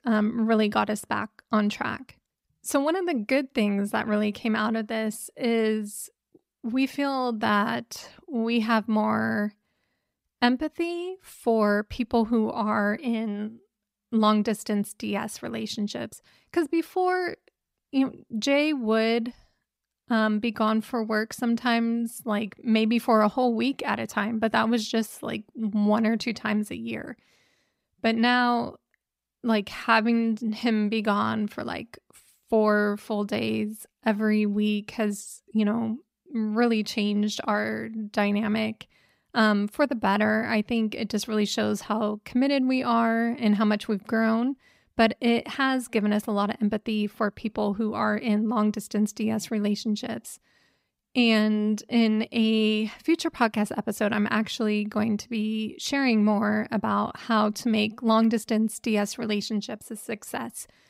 um, really got us back on track. So one of the good things that really came out of this is we feel that we have more empathy for people who are in. Long distance DS relationships. Because before, you know, Jay would um, be gone for work sometimes, like maybe for a whole week at a time, but that was just like one or two times a year. But now, like having him be gone for like four full days every week has, you know, really changed our dynamic. Um, for the better, I think it just really shows how committed we are and how much we've grown. But it has given us a lot of empathy for people who are in long distance DS relationships. And in a future podcast episode, I'm actually going to be sharing more about how to make long distance DS relationships a success.